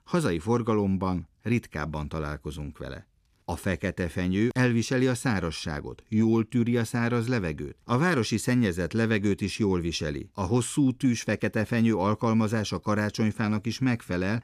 Hazai forgalomban ritkábban találkozunk vele. A fekete fenyő elviseli a szárasságot, jól tűri a száraz levegőt. A városi szennyezett levegőt is jól viseli. A hosszú tűs fekete fenyő alkalmazása karácsonyfának is megfelel,